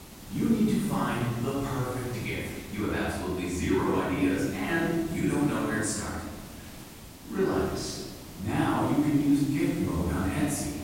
You need to find the perfect gift. You have absolutely zero ideas, and you don't know where to start. Relax. Now you can use Gift Mode on Etsy.